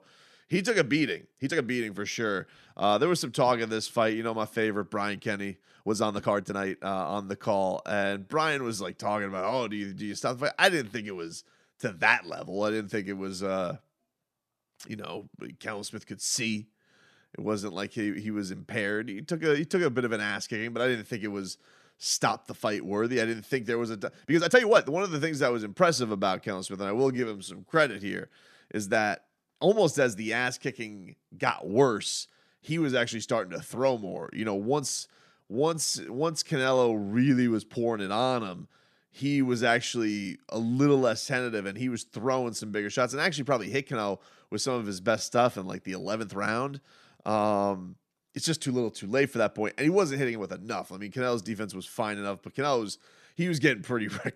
he took a beating. He took a beating for sure. Uh, there was some talk in this fight. You know, my favorite, Brian Kenny, was on the card tonight uh, on the call. And Brian was like talking about, oh, do you, do you stop the fight? I didn't think it was. To that level. I didn't think it was uh, you know, Callum Smith could see. It wasn't like he, he was impaired. He took a he took a bit of an ass kicking, but I didn't think it was stop the fight worthy. I didn't think there was a because I tell you what, one of the things that was impressive about Callum Smith, and I will give him some credit here, is that almost as the ass kicking got worse, he was actually starting to throw more. You know, once once once Canelo really was pouring it on him he was actually a little less tentative and he was throwing some bigger shots and actually probably hit Canelo with some of his best stuff in like the 11th round. Um, it's just too little too late for that point. And he wasn't hitting him with enough. I mean, Canelo's defense was fine enough, but Canelo was... He was getting pretty